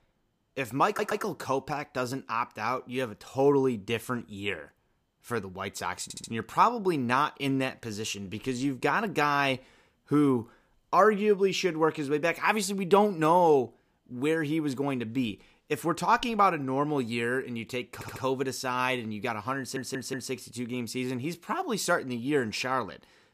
if michael kopak doesn't opt out you have a totally different year for the white sox and you're probably not in that position because you've got a guy who arguably should work his way back obviously we don't know where he was going to be if we're talking about a normal year and you take COVID aside and you got a 162 game season, he's probably starting the year in Charlotte.